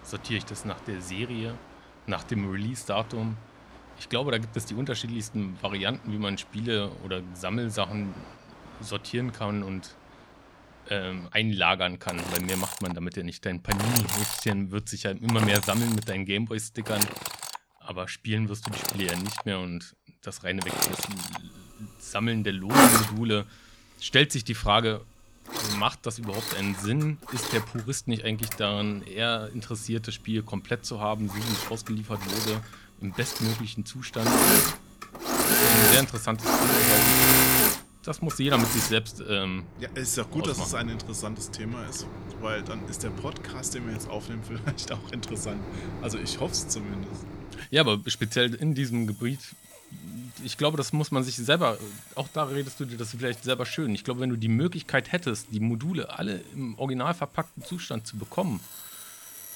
Sortiere ich das nach der Serie? Nach dem Release-Datum? Ich glaube, da gibt es die unterschiedlichsten Varianten, wie man Spiele oder Sammelsachen. Sortieren kann und ähm, einlagern kann, weil mehr macht man damit ja nicht. Dein Panini-Häfchen wird sich ja immer mehr sammeln mit deinen Gameboy-Stickern, aber spielen wirst du die Spiele ja nicht mehr und das reine Weg, das Sammeln der losen Module, stellt sich die Frage: Macht das überhaupt einen Sinn? Ist der Purist nicht eigentlich daran, eher interessiert, das Spiel komplett zu haben, so wie es ausgeliefert wurde, im bestmöglichen Zustand? Das ist ein sehr interessantes Thema, glaube ich. Das muss jeder mit sich selbst ähm, Ja, es ist ja gut, ausmachen. dass es ein interessantes Thema ist, weil dann ist der Podcast, den wir jetzt aufnehmen, vielleicht auch interessant. Also ich hoffe es zumindest. Ja, aber speziell in diesem Gebiet, ich glaube, das muss man sich selber, auch da redest du dir das vielleicht selber schön, ich glaube, wenn du die Möglichkeit hättest, die Module alle im original verpackten Zustand zu bekommen,